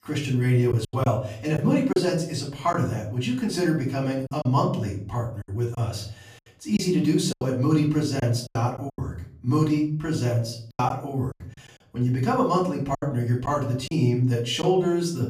Christian Radio as well and if Moody Presents is a part of that would you consider becoming a monthly partner with us? It's easy to do so at moodypresents.org. moodypresents.org. When you become a monthly partner, you're part of the team that shoulders the